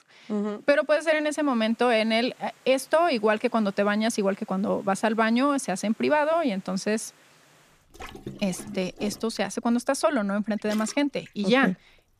Uh-huh. Pero puede ser en ese momento en el esto, igual que cuando te bañas, igual que cuando vas al baño, se hace en privado y entonces este, esto se hace cuando estás solo, no enfrente de más gente. Y okay. ya.